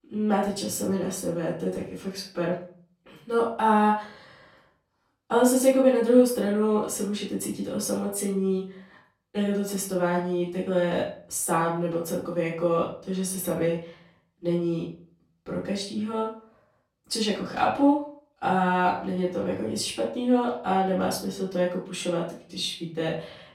Máte čas sami na sebe, to je taky fakt super. No a ale zase jako na druhou stranu se můžete cítit o samocení jako to cestování takhle sám nebo celkově jako to, že jste sami není pro každýho, což jako chápu a není to jako nic špatného a nemá smysl to jako pušovat, když víte,